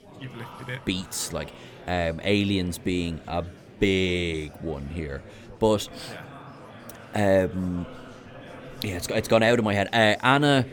you've lifted it beats, like, um, aliens being a big one here, but yeah, um. Yeah, it's, it's gone out of my head. Uh, Anna